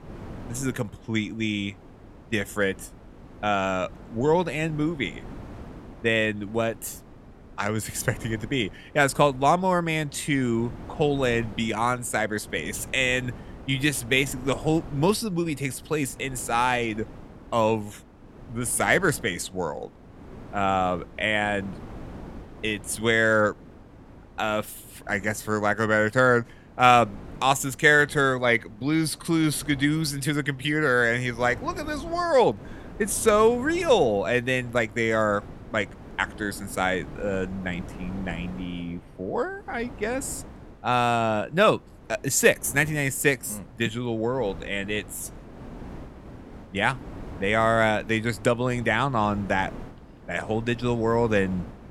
this is a completely different uh world and movie than what I was expecting it to be. Yeah, it's called Lawnmower Man Two Colon Beyond Cyberspace, and you just basically the whole most of the movie takes place inside of the cyberspace world, um, uh, and it's where uh, f- I guess for lack of a better term um, Austin's character, like blues clues, skidoos into the computer. And he's like, look at this world. It's so real. And then like, they are like actors inside uh, 1994, I guess. uh, No, uh, six, 1996 mm. digital world. And it's yeah, they are. Uh, they just doubling down on that, that whole digital world. And,